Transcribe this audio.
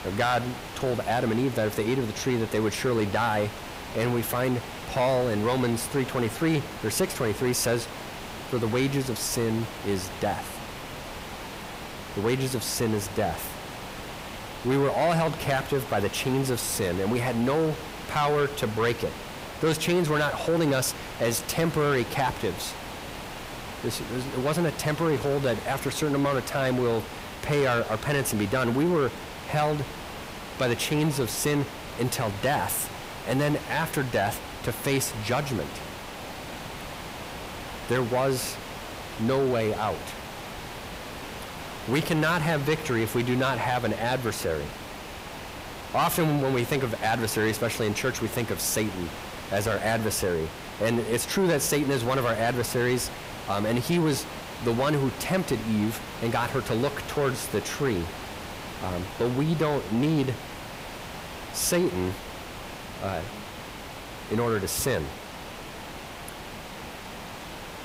Now God told Adam and Eve that if they ate of the tree that they would surely die. And we find Paul in Romans 3:23 or 6:23 says for the wages of sin is death. The wages of sin is death. We were all held captive by the chains of sin and we had no power to break it. Those chains were not holding us as temporary captives. This, this, it wasn't a temporary hold that after a certain amount of time we'll pay our, our penance and be done. We were held by the chains of sin until death, and then after death to face judgment. There was no way out. We cannot have victory if we do not have an adversary. Often, when we think of adversary, especially in church, we think of Satan as our adversary. And it's true that Satan is one of our adversaries. Um, and he was the one who tempted Eve and got her to look towards the tree. Um, but we don't need Satan uh, in order to sin.